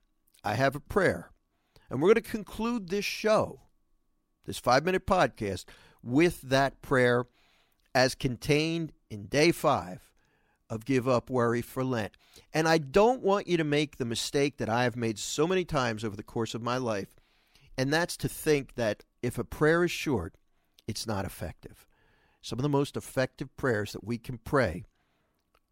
I have a prayer, and we're going to conclude this show, this five minute podcast, with that prayer as contained in day five of give up worry for lent and i don't want you to make the mistake that i have made so many times over the course of my life and that's to think that if a prayer is short it's not effective some of the most effective prayers that we can pray